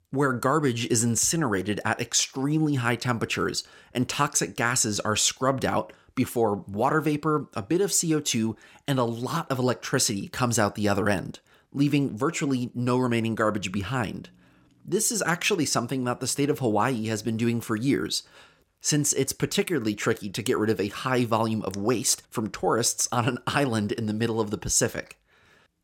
where garbage is incinerated at extremely high temperatures and toxic gases are scrubbed out before water vapor, a bit of CO2, and a lot of electricity comes out the other end, leaving virtually no remaining garbage behind. This is actually something that the state of Hawaii has been doing for years since it's particularly tricky to get rid of a high volume of waste from tourists on an island in the middle of the Pacific.